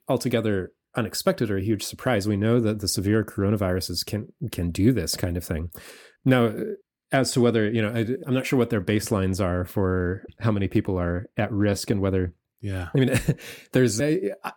altogether unexpected or a huge surprise we know that the severe coronaviruses can can do this kind of thing now as to whether you know I, i'm not sure what their baselines are for how many people are at risk and whether yeah i mean there's